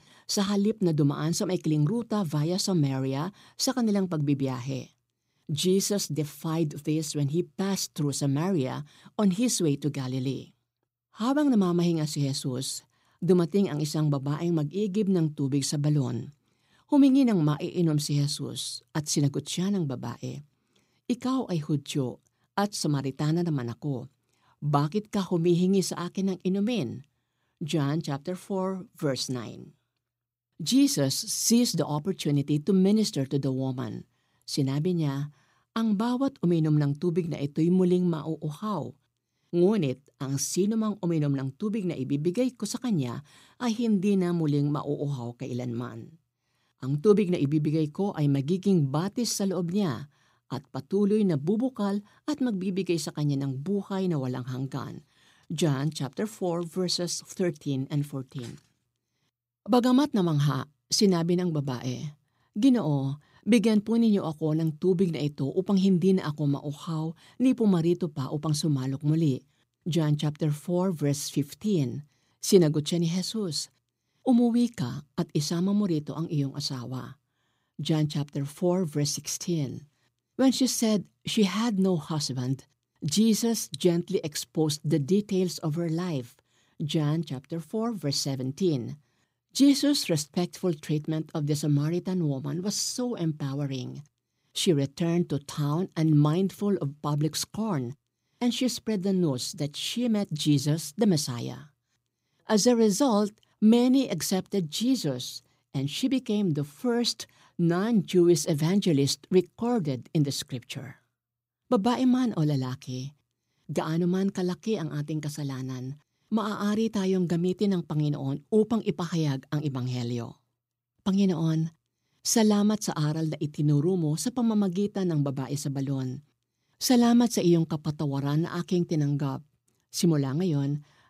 sa halip na dumaan sa maikling ruta via Samaria sa kanilang pagbibiyahe. Jesus defied this when He passed through Samaria on His way to Galilee. Habang namamahinga si Jesus, dumating ang isang babaeng mag-igib ng tubig sa balon. Humingi ng maiinom si Jesus at sinagot siya ng babae, Ikaw ay Hudyo at Samaritana naman ako. Bakit ka humihingi sa akin ng inumin? John chapter 4, verse 9. Jesus seized the opportunity to minister to the woman. Sinabi niya, ang bawat uminom ng tubig na ito'y muling mauuhaw. Ngunit, ang sino mang uminom ng tubig na ibibigay ko sa kanya ay hindi na muling mauuhaw kailanman. Ang tubig na ibibigay ko ay magiging batis sa loob niya at patuloy na bubukal at magbibigay sa kanya ng buhay na walang hanggan. John chapter 4 verses 13 and 14. Bagamat namang ha, sinabi ng babae, Ginoo, bigyan po ninyo ako ng tubig na ito upang hindi na ako maukaw ni pumarito pa upang sumalok muli. John chapter 4 verse 15. Sinagot siya ni Jesus, Umuwi ka at isama mo rito ang iyong asawa. John chapter 4 verse 16. When she said she had no husband, Jesus gently exposed the details of her life, John chapter 4, verse 17. Jesus' respectful treatment of the Samaritan woman was so empowering. She returned to town unmindful of public scorn, and she spread the news that she met Jesus, the Messiah. As a result, many accepted Jesus, and she became the first non Jewish evangelist recorded in the scripture. Babae man o lalaki, gaano man kalaki ang ating kasalanan, maaari tayong gamitin ng Panginoon upang ipahayag ang Ebanghelyo. Panginoon, salamat sa aral na itinuro mo sa pamamagitan ng babae sa balon. Salamat sa iyong kapatawaran na aking tinanggap. Simula ngayon,